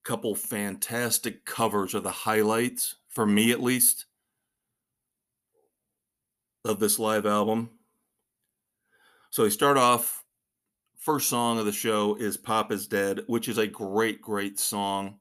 couple fantastic covers of the highlights for me at least of this live album so we start off first song of the show is pop is dead which is a great great song